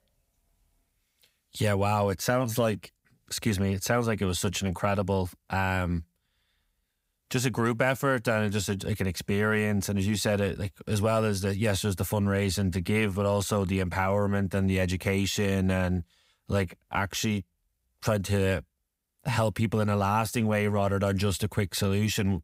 yeah wow it sounds like excuse me it sounds like it was such an incredible um just a group effort and just a, like an experience. And as you said, it like as well as the yes, there's the fundraising to give, but also the empowerment and the education and like actually trying to help people in a lasting way rather than just a quick solution.